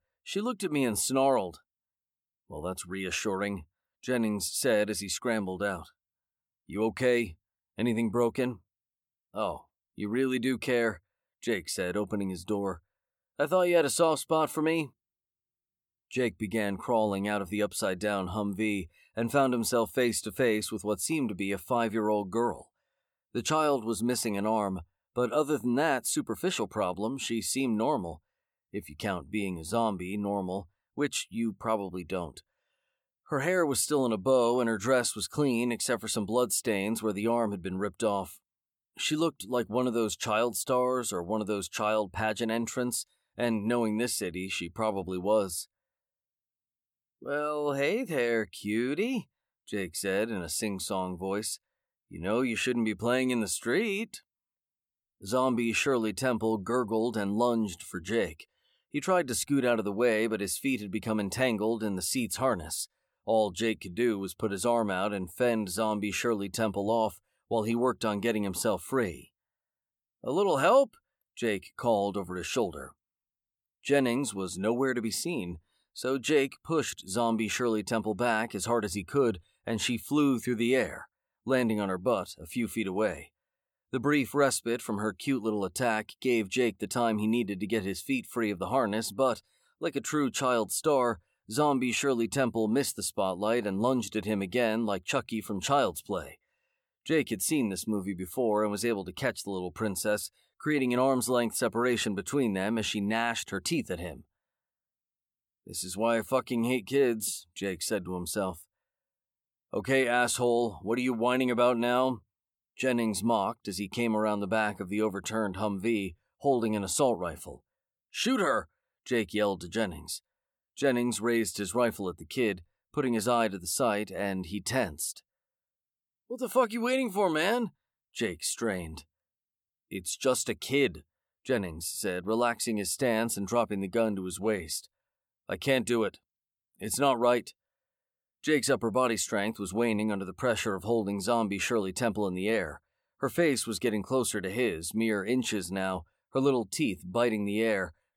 she looked at me and snarled. Well, that's reassuring, Jennings said as he scrambled out. You okay? Anything broken? Oh, you really do care, Jake said, opening his door. I thought you had a soft spot for me. Jake began crawling out of the upside down Humvee and found himself face to face with what seemed to be a five year old girl. The child was missing an arm, but other than that superficial problem, she seemed normal. If you count being a zombie normal, which you probably don't. Her hair was still in a bow, and her dress was clean except for some bloodstains where the arm had been ripped off. She looked like one of those child stars or one of those child pageant entrants, and knowing this city, she probably was. Well, hey there, cutie, Jake said in a sing song voice. You know you shouldn't be playing in the street. Zombie Shirley Temple gurgled and lunged for Jake. He tried to scoot out of the way, but his feet had become entangled in the seat's harness. All Jake could do was put his arm out and fend zombie Shirley Temple off while he worked on getting himself free. A little help? Jake called over his shoulder. Jennings was nowhere to be seen, so Jake pushed zombie Shirley Temple back as hard as he could and she flew through the air, landing on her butt a few feet away. The brief respite from her cute little attack gave Jake the time he needed to get his feet free of the harness, but, like a true child star, Zombie Shirley Temple missed the spotlight and lunged at him again like Chucky from Child's Play. Jake had seen this movie before and was able to catch the little princess, creating an arm's length separation between them as she gnashed her teeth at him. This is why I fucking hate kids, Jake said to himself. Okay, asshole, what are you whining about now? Jennings mocked as he came around the back of the overturned Humvee, holding an assault rifle. Shoot her! Jake yelled to Jennings. Jennings raised his rifle at the kid, putting his eye to the sight and he tensed. What the fuck are you waiting for, man? Jake strained. It's just a kid, Jennings said, relaxing his stance and dropping the gun to his waist. I can't do it. It's not right. Jake's upper body strength was waning under the pressure of holding zombie Shirley Temple in the air. Her face was getting closer to his, mere inches now, her little teeth biting the air,